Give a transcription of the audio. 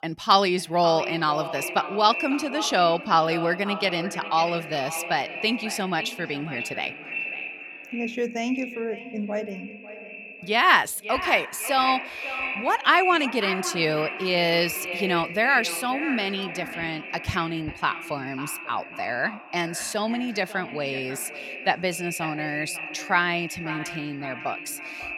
and Polly's role in all of this. But welcome to the show, Polly. We're going to get into all of this, but thank you so much for being here today. Yeah, sure. Thank you for inviting. Yes. Okay. So, what I want to get into is you know, there are so many different accounting platforms out there and so many different ways that business owners try to maintain their books.